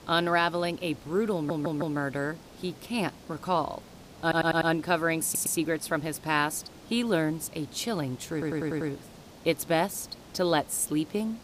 unraveling a brutal murder he can't recall uncovering secrets from his past he learns a chilling truth it's best to let sleeping